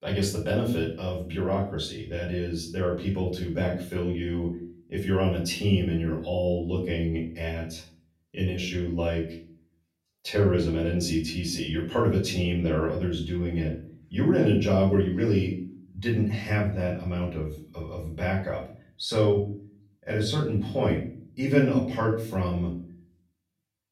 I guess the benefit of bureaucracy. That is, there are people to backfill you if you're on a team and you're all looking at an issue like terrorism at nctc you're part of a team there are others doing it you were in a job where you really didn't have that amount of, of backup so at a certain point even apart from